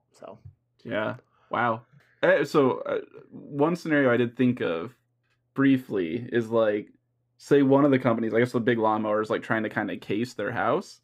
So, yeah. God. Wow. So uh, one scenario I did think of briefly is like. Say one of the companies, I guess the big lawnmower is like trying to kinda of case their house.